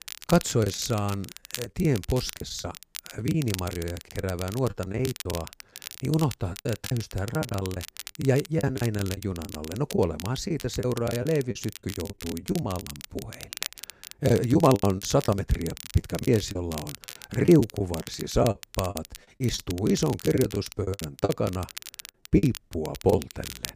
katsoessaan tien poskessa viinimarjoja keräävää nuorta neitoa, niin unohtaa tähystää radalle ja jää näin alle junan alle. No kuolemaa siitä seuraa ja Leevi Sytky joutuu Jumalan puheille. Jumala on sata metriä pitkä mies, jolla on riukuvarsi saappaat, istuu ison kirjoituspöydän takana piippua